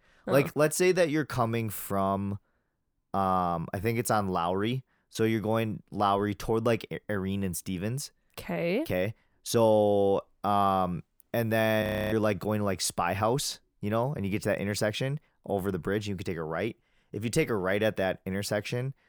like let's say that you're coming from um i think it's on lowry so you're going lowry toward like irene and stevens okay okay so um and then you're like going to like spy house you know and you get to that intersection over the bridge and you can take a right if you take a right at that intersection